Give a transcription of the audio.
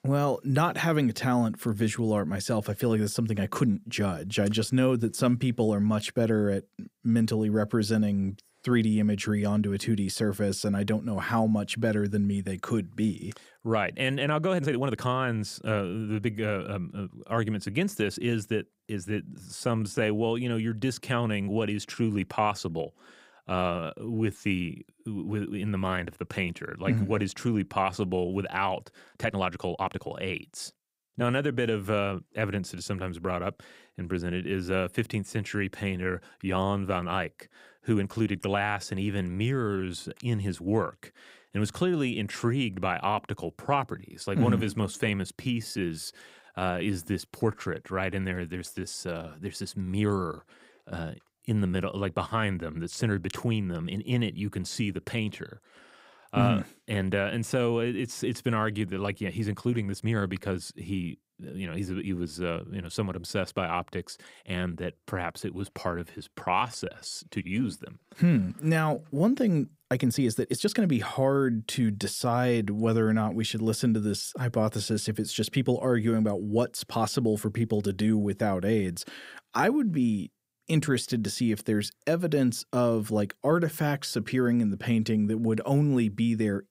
well not having a talent for visual art myself I feel like that's something I cr- couldn't judge. I just know that some people are much better at mentally representing 3d imagery onto a 2d surface and I don't know how much better than me they could be right and, and I'll go ahead and say that one of the cons uh, the big uh, uh, arguments against this is that is that some say well you know you're discounting what is truly possible uh, with the with, in the mind of the painter like mm-hmm. what is truly possible without technological optical aids. Now another bit of uh, evidence that is sometimes brought up and presented is a fifteenth-century painter Jan van Eyck, who included glass and even mirrors in his work, and was clearly intrigued by optical properties. Like mm-hmm. one of his most famous pieces uh, is this portrait right in there. There's this uh, there's this mirror uh, in the middle, like behind them, that's centered between them, and in it you can see the painter. Uh, mm. And uh, and so it's it's been argued that like yeah he's including this mirror because he you know he's he was uh, you know somewhat obsessed by optics and that perhaps it was part of his process to use them. Hmm. Now one thing I can see is that it's just going to be hard to decide whether or not we should listen to this hypothesis if it's just people arguing about what's possible for people to do without aids. I would be interested to see if there's evidence of, like, artifacts appearing in the painting that would only be there